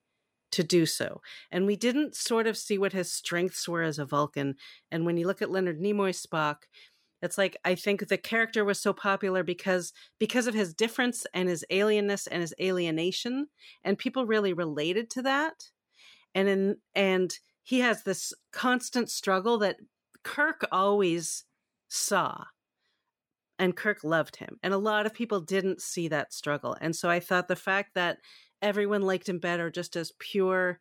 to do so, and we didn't sort of see what his strengths were as a Vulcan. And when you look at Leonard Nimoy Spock, it's like I think the character was so popular because because of his difference and his alienness and his alienation, and people really related to that. And in and he has this constant struggle that Kirk always saw, and Kirk loved him. And a lot of people didn't see that struggle. And so I thought the fact that everyone liked him better, just as pure